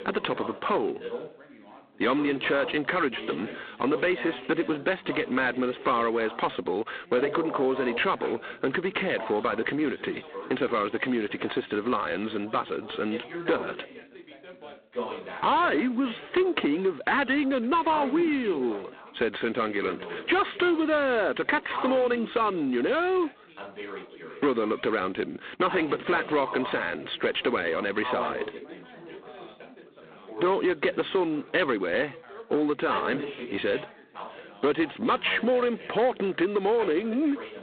at the top of a pole. The Omnian Church encouraged them on the basis that it was best to get madmen as far away as possible, where they couldn't cause any trouble, and could be cared for by the community, insofar as the community consisted of lions and buzzards and dirt. I was thinking of adding another wheel, said St. Ungulant, just over there to catch the morning sun, you know? Brother looked around him. Nothing but flat rock and sand stretched away on every side. Don't you get the sun everywhere, all the time? he said. But it's much more important in the morning,